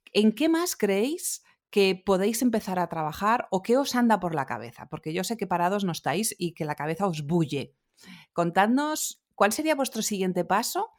¿En qué más creéis que podéis empezar a trabajar o qué os anda por la cabeza? Porque yo sé que parados no estáis y que la cabeza os bulle. Contadnos cuál sería vuestro siguiente paso